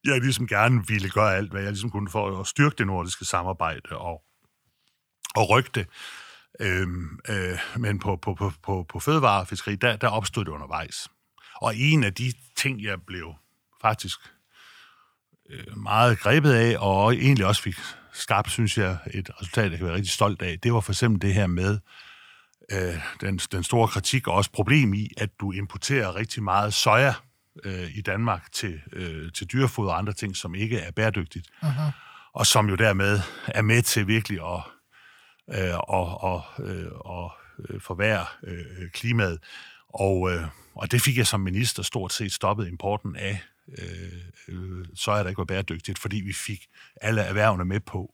jeg ligesom gerne ville gøre alt, hvad jeg ligesom kunne for at styrke det nordiske samarbejde og, og rygte. Men på, på, på, på, på fødevarefiskeri der, der opstod det undervejs. Og en af de ting, jeg blev faktisk meget grebet af, og egentlig også fik skabt, synes jeg, et resultat, jeg kan være rigtig stolt af, det var for eksempel det her med den, den store kritik og også problem i, at du importerer rigtig meget soja øh, i Danmark til, øh, til dyrefod og andre ting, som ikke er bæredygtigt. Uh-huh. Og som jo dermed er med til virkelig at øh, og, og, øh, og forværre øh, klimaet. Og, øh, og det fik jeg som minister stort set stoppet importen af øh, øh, soja, der ikke var bæredygtigt, fordi vi fik alle erhvervene med på.